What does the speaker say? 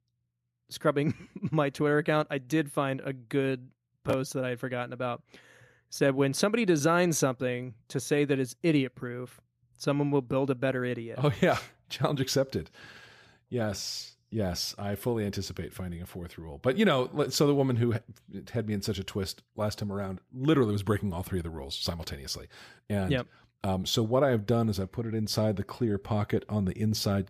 scrubbing my Twitter account, I did find a good post that I had forgotten about. It said when somebody designs something to say that it's idiot proof, someone will build a better idiot. Oh yeah. Challenge accepted. Yes. Yes, I fully anticipate finding a fourth rule. But, you know, so the woman who had me in such a twist last time around literally was breaking all three of the rules simultaneously. And yep. um, so, what I have done is I've put it inside the clear pocket on the inside